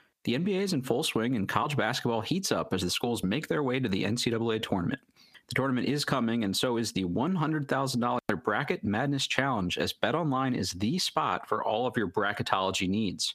The NBA is in full swing and college basketball heats up as the schools make their way to the NCAA tournament. The tournament is coming and so is the $100,000 bracket madness challenge as betonline is the spot for all of your bracketology needs.